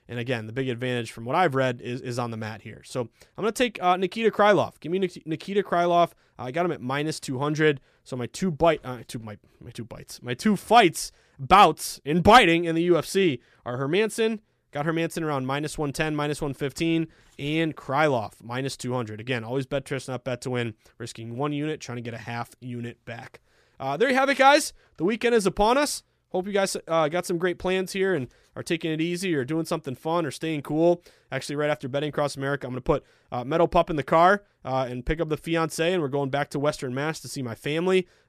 And again, the big advantage, from what I've read, is, is on the mat here. So I'm gonna take uh, Nikita Krylov. Give me Nikita Krylov. Uh, I got him at minus 200. So my two bite, uh, two my my two bites, my two fights bouts in biting in the UFC are Hermanson. Got Hermanson around minus 110, minus 115, and Krylov minus 200. Again, always bet trust, not bet to win. Risking one unit, trying to get a half unit back. Uh, there you have it, guys. The weekend is upon us. Hope you guys uh, got some great plans here and are taking it easy, or doing something fun, or staying cool. Actually, right after betting Cross America, I'm gonna put uh, metal pup in the car uh, and pick up the fiance, and we're going back to Western Mass to see my family.